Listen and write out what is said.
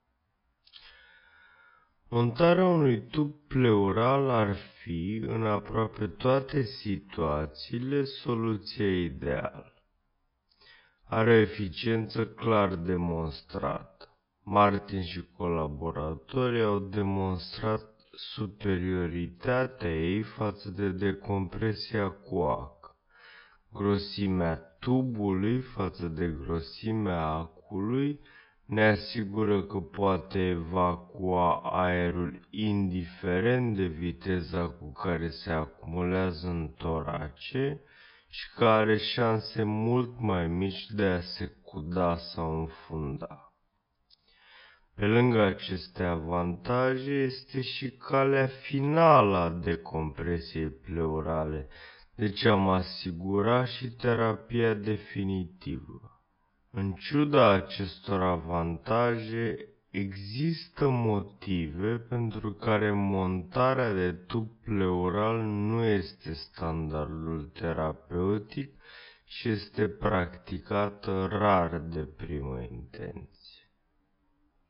Montarea unui tub pleural ar fi, în aproape toate situațiile, soluția ideală. Are o eficiență clar demonstrată. Martin și colaboratorii au demonstrat superioritatea ei față de decompresia cu ac. Grosimea tubului față de grosimea acului ne asigură că poate evacua aerul indiferent de viteza cu care se acumulează în torace și că are șanse mult mai mici de a se cuda sau înfunda. Pe lângă aceste avantaje, este și calea finală a decompresiei pleurale, deci am asigurat și terapia definitivă. În ciuda acestor avantaje, există motive pentru care montarea de tub pleural nu este standardul terapeutic și este practicată rar de primă intenție.